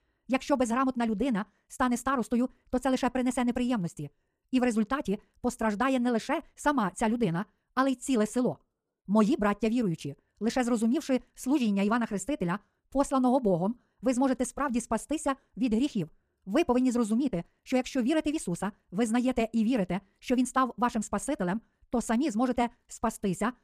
Якщо безграмотна людина стане старостою, то це лише принесе неприємності і в результаті постраждає не лише сама ця людина, але й ціле село. Мої браття віруючі! Лише зрозумівши служіння Івана Хрестителя, посланого Богом, ви зможете справді спастися від гріхів. Ви повинні зрозуміти, що якщо вірите в Ісуса, ви знаєте і вірите, що Він став вашим Спасителем, то самі зможете спастися